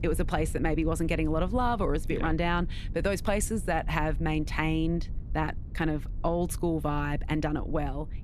it was a place that maybe wasn't getting a lot of love or was a bit yeah. run down. But those places that have maintained that. Kind of old school vibe and done it well.